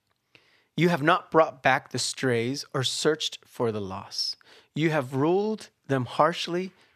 You have not brought back the strays, or searched for the loss. You have ruled them harshly